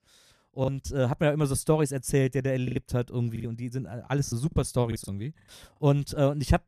Und äh, hat mir auch immer so Stories erzählt, der der erlebt hat irgendwie, und die sind alles so super Stories irgendwie. Und, äh, und ich